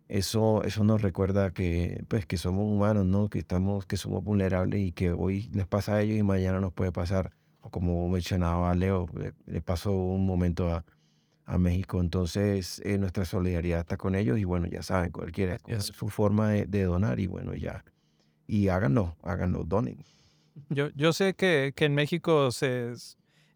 eso, eso nos recuerda que, pues, que somos humanos, ¿no? que, estamos, que somos vulnerables y que hoy les pasa a ellos y mañana nos puede pasar. como mencionaba Leo, le, le pasó un momento a, a México. Entonces, eh, nuestra solidaridad está con ellos y bueno, ya saben, cualquiera es sí. su forma de, de donar y bueno, ya. Y háganlo, háganlo, donen. Yo, yo sé que, que en México se,